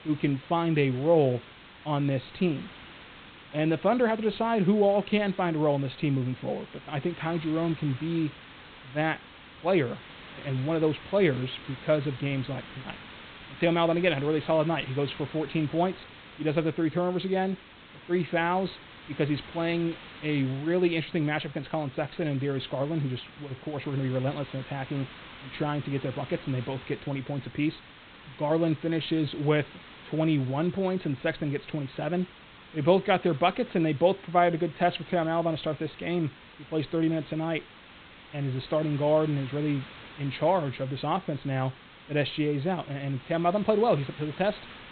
who can find a role on this team. And the Thunder have to decide who all can find a role in this team moving forward. But I think Ty Jerome can be that player and one of those players because of games like tonight. And Taylor Maldon, again, had a really solid night. He goes for 14 points. He does have the three turnovers again, the three fouls, because he's playing a really interesting matchup against Colin Sexton and Darius Garland, who just, would, of course, were going to be relentless in attacking and trying to get their buckets, and they both get 20 points apiece. Garland finishes with 21 points, and Sexton gets 27. They both got their buckets, and they both provided a good test for Taylor Maldon to start this game, who plays 30 minutes a night and is a starting guard and is really in charge of this offense now. That SGA is out, and, and ten of played well. He's up to the test.